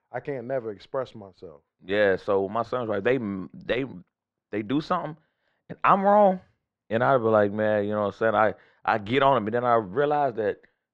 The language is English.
I can't never express myself. Yeah, so my sons right they they they do something and I'm wrong and I'd be like man, you know what I'm saying? I I get on them and then I realize that